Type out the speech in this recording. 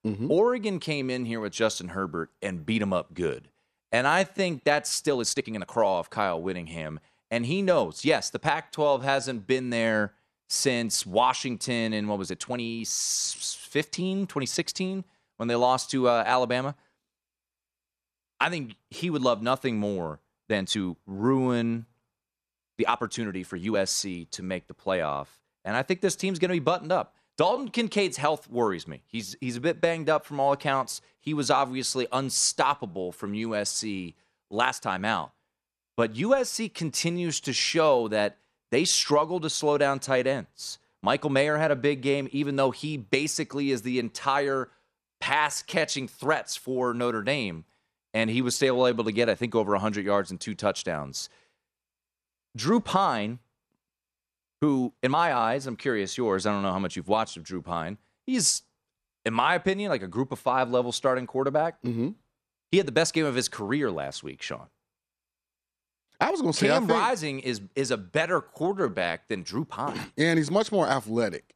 Oregon came in here with Justin Herbert and beat him up good. And I think that still is sticking in the craw of Kyle Whittingham. And he knows, yes, the Pac 12 hasn't been there. Since Washington in what was it 2015 2016 when they lost to uh, Alabama, I think he would love nothing more than to ruin the opportunity for USC to make the playoff. And I think this team's going to be buttoned up. Dalton Kincaid's health worries me, he's he's a bit banged up from all accounts. He was obviously unstoppable from USC last time out, but USC continues to show that they struggled to slow down tight ends michael mayer had a big game even though he basically is the entire pass catching threats for notre dame and he was still able to get i think over 100 yards and two touchdowns drew pine who in my eyes i'm curious yours i don't know how much you've watched of drew pine he's in my opinion like a group of five level starting quarterback mm-hmm. he had the best game of his career last week sean I was going to say, Cameron Rising is, is a better quarterback than Drew Pine. And he's much more athletic.